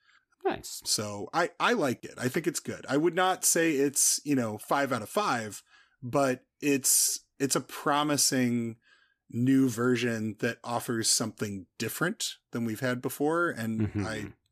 Nice. So I I like it. I think it's good. I would not say it's you know five out of five, but it's it's a promising new version that offers something different than we've had before, and mm-hmm. I